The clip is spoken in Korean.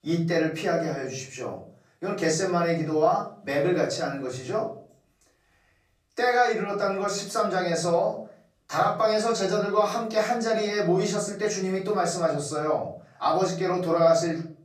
이때를 피하게 하여 주십시오. 이건 겟세만의 기도와 맥을 같이 하는 것이죠. 때가 이르렀다는 걸 13장에서 다락방에서 제자들과 함께 한자리에 모이셨을 때 주님이 또 말씀하셨어요. 아버지께로 돌아가실